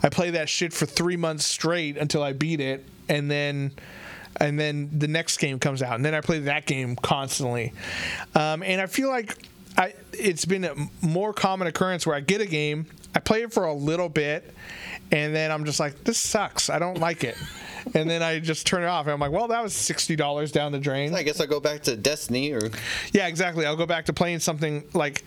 I play that shit for three months straight until I beat it, and then, and then the next game comes out, and then I play that game constantly. Um, and I feel like I it's been a more common occurrence where I get a game, I play it for a little bit, and then I'm just like, this sucks, I don't like it, and then I just turn it off. And I'm like, well, that was sixty dollars down the drain. I guess I'll go back to Destiny or. Yeah, exactly. I'll go back to playing something like.